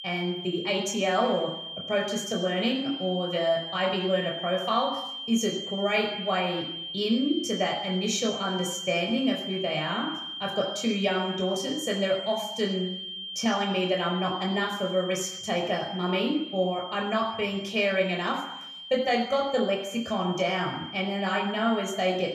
and the ATL or approaches to learning or the IB learner profile is a great way in to that initial understanding of who they are I've got two young daughters and they're often, Telling me that I'm not enough of a risk taker mummy or I'm not being caring enough, but they've got the lexicon down. And then I know as they get